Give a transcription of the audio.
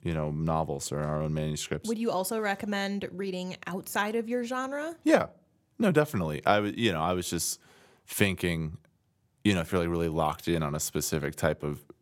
you know novels or our own manuscripts. Would you also recommend reading outside of your genre? Yeah no definitely i was you know i was just thinking you know if you're like really locked in on a specific type of